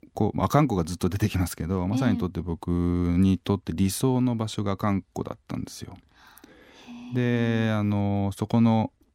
こう、まあかんこがずっと出てきますけど、えー、まさにとって僕にとって理想の場所があかんこだったんですよであのそこの